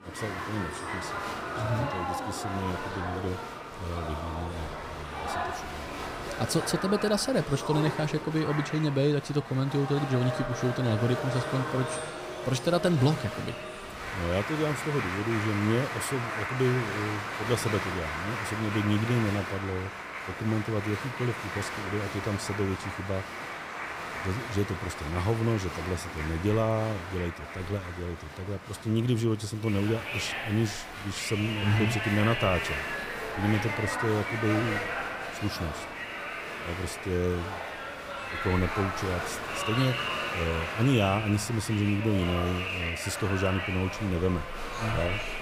napsal úplně na všechny sítě, takže mm-hmm. to, vždycky se mě někdo vyhlídne a, a, jede si to všude. Jako. A co, co tebe teda sere? Proč to nenecháš jakoby obyčejně být, ať ti to komentují ty lidi, protože oni ti pušou ten algoritmus, aspoň proč, proč teda ten blok? Jakoby? No já to dělám z toho důvodu, že mě osobně, by podle sebe to dělám, mě osobně by nikdy nenapadlo jakýkoli jakýkoliv kuchařský video, ať je tam sebe větší chyba, že, že, je to prostě nahovno, že takhle se to nedělá, dělej to takhle a dělej to takhle. Prostě nikdy v životě jsem to neudělal, aniž když jsem mm-hmm. předtím nenatáčel. Přijde mi to prostě jakoby slušnost. Já prostě nikoho nepoučovat. Stejně uh, ani já, ani si myslím, že nikdo jiný uh, si z toho žádný ponaučení neveme. Mm. Jo?